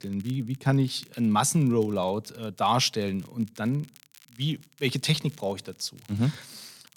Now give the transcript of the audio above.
Wie, wie kann ich ein Massen-Rollout äh, darstellen? Und dann, wie, welche Technik brauche ich dazu?